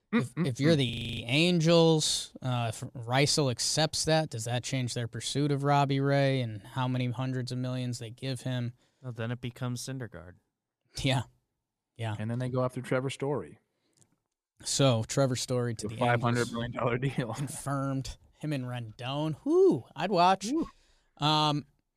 If, if you're the Angels, uh, If Rysel accepts that. Does that change their pursuit of Robbie Ray and how many hundreds of millions they give him? Well, then it becomes Cindergaard. Yeah, yeah. And then they go after Trevor Story. So Trevor Story to the, the five hundred million dollar deal confirmed. Him and Rendon. Who I'd watch. Woo. Um,